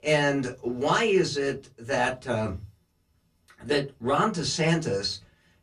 and why is it that uh, that ron desantis